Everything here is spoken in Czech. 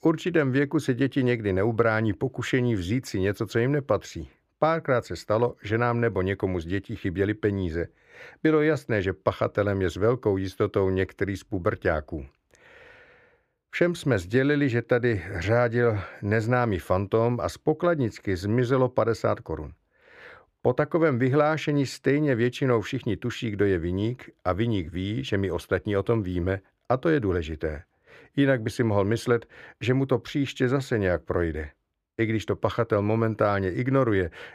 určitém věku se děti někdy neubrání pokušení vzít si něco, co jim nepatří. Párkrát se stalo, že nám nebo někomu z dětí chyběly peníze. Bylo jasné, že pachatelem je s velkou jistotou některý z půbrťáků. Všem jsme sdělili, že tady řádil neznámý fantom a z pokladnicky zmizelo 50 korun. Po takovém vyhlášení stejně většinou všichni tuší, kdo je viník a viník ví, že my ostatní o tom víme, a to je důležité. Jinak by si mohl myslet, že mu to příště zase nějak projde. I když to pachatel momentálně ignoruje,